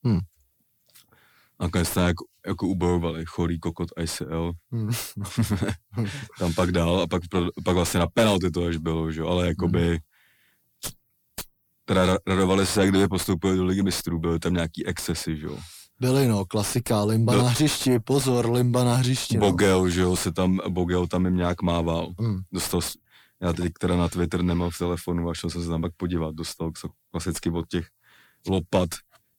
a nakonec tam jako, jako ubojovali chorý Kokot, ICL, tam pak dál a pak, pak vlastně na penalty to až bylo, že ale jakoby teda radovali se, jak kdyby postoupili do ligy mistrů, byly tam nějaký excesy, jo. Byly no, klasika, limba do... na hřišti, pozor, limba na hřišti. Bogel, no. že jo, se tam, Bogel tam jim nějak mával. Mm. Dostal, já teď teda na Twitter nemám v telefonu, a šel se tam pak podívat, dostal klasicky od těch lopat